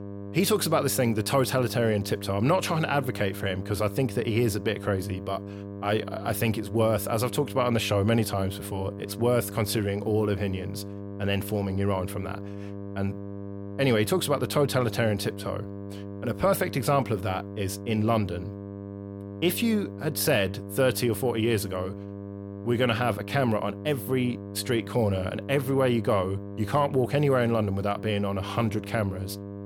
he talks about this thing, the totalitarian tiptoe. i'm not trying to advocate for him because i think that he is a bit crazy, but i, I think it's worth, as i've talked about on the show many times before, it's worth considering all opinions and then forming your own from that. and anyway, he talks about the totalitarian tiptoe. and a perfect example of that is in london. If you had said 30 or 40 years ago, we're going to have a camera on every street corner and everywhere you go, you can't walk anywhere in London without being on 100 cameras,